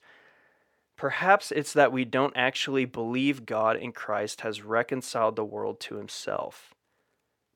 Perhaps it's that we don't actually believe God in Christ has reconciled the world to Himself.